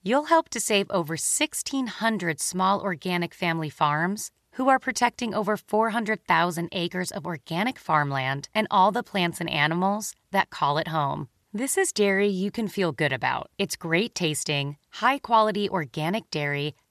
you'll help to save over 1,600 small organic family farms who are protecting over 400,000 acres of organic farmland and all the plants and animals that call it home. This is dairy you can feel good about. It's great tasting, high quality organic dairy,